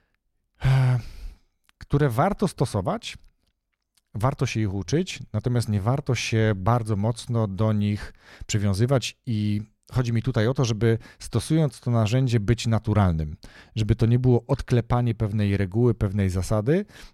które warto stosować, warto się ich uczyć, natomiast nie warto się bardzo mocno do nich przywiązywać, i chodzi mi tutaj o to, żeby stosując to narzędzie być naturalnym żeby to nie było odklepanie pewnej reguły, pewnej zasady,